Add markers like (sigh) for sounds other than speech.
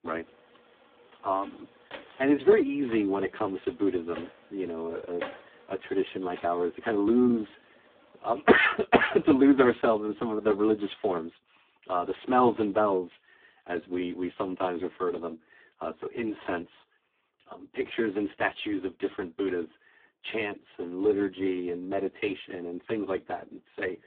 right um, and it's very easy when it comes to buddhism you know a, a tradition like ours to kind of lose um, (coughs) to lose ourselves in some of the religious forms uh, the smells and bells as we, we sometimes refer to them. Uh, so, incense, um, pictures and statues of different Buddhas, chants and liturgy and meditation and things like that, and say,